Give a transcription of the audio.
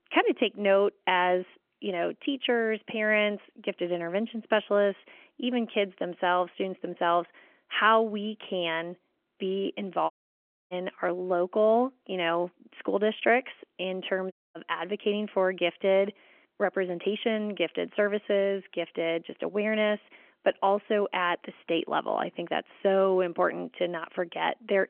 kind of take note as you know teachers parents gifted intervention specialists even kids themselves students themselves how we can be involved in our local, you know, school districts in terms of advocating for gifted representation, gifted services, gifted just awareness, but also at the state level. I think that's so important to not forget there